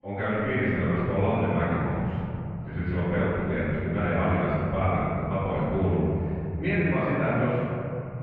on käynyt fiilistelemässä tuolla Lahdenmäkimontussa. Ja sitten siellä on peukku tietysti näin ja Adidasta päällä, kuten tapoihin kuuluu. Mietin vaan sitä, että jos